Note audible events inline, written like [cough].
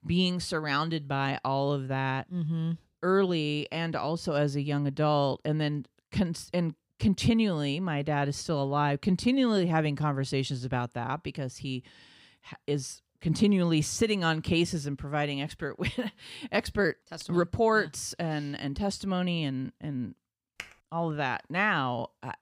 being surrounded by all of that mm-hmm. early and also as a young adult and then con- and continually my dad is still alive continually having conversations about that because he ha- is Continually sitting on cases and providing expert [laughs] expert reports yeah. and, and testimony and and all of that. Now,